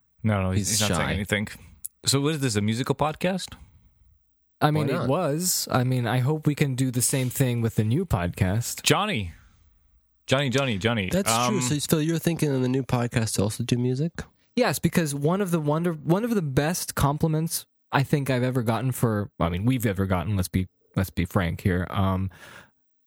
No, no, he's, he's not shy. saying anything. So, what is this? A musical podcast? I Why mean, not? it was. I mean, I hope we can do the same thing with the new podcast, Johnny. Johnny, Johnny, Johnny. That's um, true. So, you still, you're thinking of the new podcast to also do music? Yes, because one of the wonder, one of the best compliments I think I've ever gotten for, I mean, we've ever gotten. Let's be, let's be frank here. um